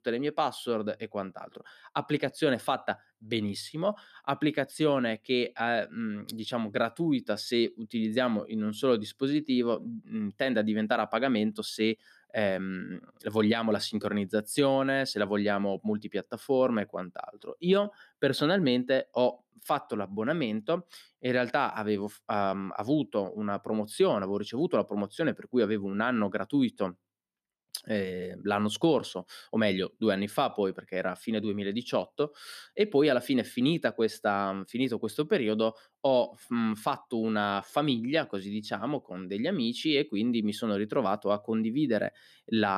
le mie password e quant'altro. Applicazione fatta benissimo, applicazione che è, diciamo gratuita, se utilizziamo in un solo dispositivo, tende a diventare a pagamento se. Se ehm, vogliamo la sincronizzazione, se la vogliamo multipiattaforma e quant'altro, io personalmente ho fatto l'abbonamento e in realtà avevo um, avuto una promozione, avevo ricevuto la promozione per cui avevo un anno gratuito. Eh, l'anno scorso o meglio due anni fa poi perché era fine 2018 e poi alla fine finita questa finito questo periodo ho f- fatto una famiglia così diciamo con degli amici e quindi mi sono ritrovato a condividere la, eh,